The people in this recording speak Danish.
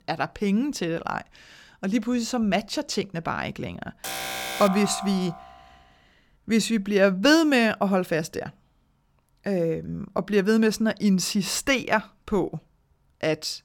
er der penge til det eller ej. Og lige pludselig så matcher tingene bare ikke længere. Og hvis vi, hvis vi bliver ved med at holde fast der, øh, og bliver ved med sådan at insistere på, at